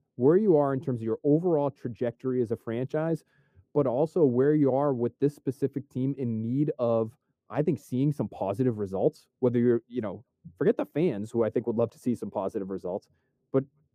where you are in terms of your overall trajectory as a franchise, but also where you are with this specific team in need of, I think, seeing some positive results, whether you're, you know, forget the fans who I think would love to see some positive results, but.